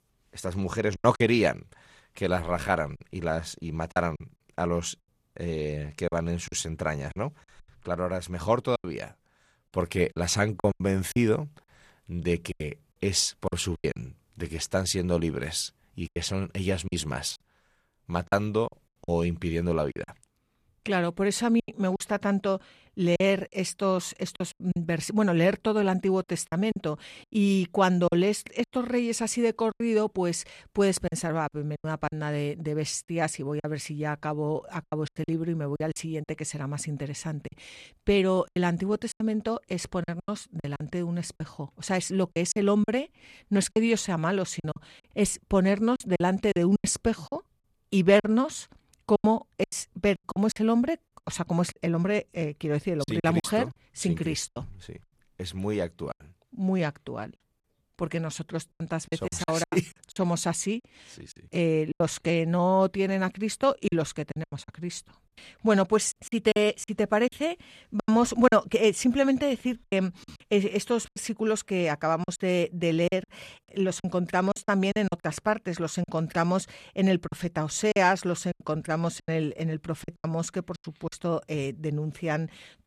estas mujeres no querían que las rajaran y las y mataran a los eh, que van en sus entrañas, ¿no? Claro, ahora es mejor todavía porque las han convencido de que es por su bien, de que están siendo libres y que son ellas mismas matando o impidiendo la vida. Claro, por eso a mí me gusta tanto leer estos estos vers- bueno, leer todo el Antiguo Testamento. Y cuando lees estos reyes así de corrido, pues puedes pensar, va, una panda de, de bestias y voy a ver si ya acabo, acabo este libro y me voy al siguiente que será más interesante. Pero el Antiguo Testamento es ponernos delante de un espejo. O sea, es lo que es el hombre, no es que Dios sea malo, sino es ponernos delante de un espejo y vernos cómo es, ver cómo es el hombre. O sea, como es el hombre, eh, quiero decir, el hombre sin y la Cristo, mujer sin, sin Cristo. Cristo. Sí, es muy actual. Muy actual. Porque nosotros tantas veces somos ahora así. somos así, sí, sí. Eh, los que no tienen a Cristo y los que tenemos a Cristo. Bueno, pues si te si te parece, vamos, bueno, simplemente decir que estos versículos que acabamos de de leer, los encontramos también en otras partes, los encontramos en el profeta Oseas, los encontramos en el en el profeta Mosque, que por supuesto eh, denuncian